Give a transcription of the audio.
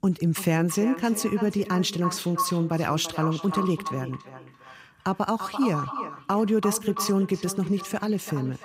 Und im Fernsehen kann sie über die Einstellungsfunktion bei der Ausstrahlung unterlegt werden. Aber auch hier. Audiodeskription gibt es noch nicht für alle Filme.